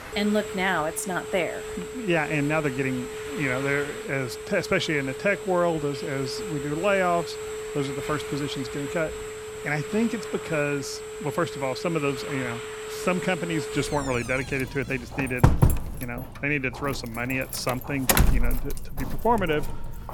and look now it's not there yeah and now they're getting you know they're as t- especially in the tech world as as we do layoffs those are the first positions getting cut and i think it's because well first of all some of those you know some companies just weren't really dedicated to it they just needed you know they needed to throw some money at something to you know to, to be performative